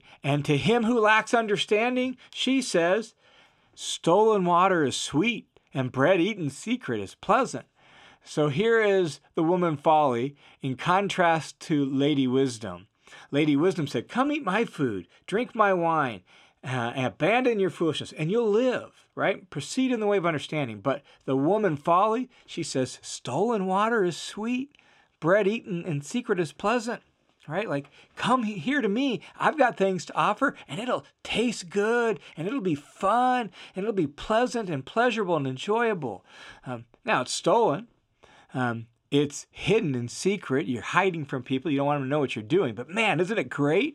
and to him who lacks understanding she says stolen water is sweet and bread eaten secret is pleasant. so here is the woman folly in contrast to lady wisdom lady wisdom said come eat my food drink my wine. Uh, and abandon your foolishness and you'll live right proceed in the way of understanding but the woman folly she says stolen water is sweet bread eaten in secret is pleasant right like come here to me i've got things to offer and it'll taste good and it'll be fun and it'll be pleasant and pleasurable and enjoyable um, now it's stolen um, it's hidden in secret you're hiding from people you don't want them to know what you're doing but man isn't it great